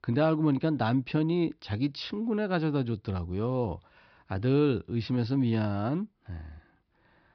근데 알고 보니까 남편이 자기 친구네 가져다 줬더라고요 아들 의심해서 미안 네,